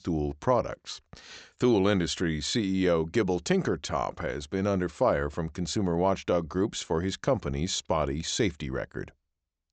Thule products. Thule Industries CEO Gibble Tinkertop has been under fire from consumer watchdog groups for his company's spotty safety record.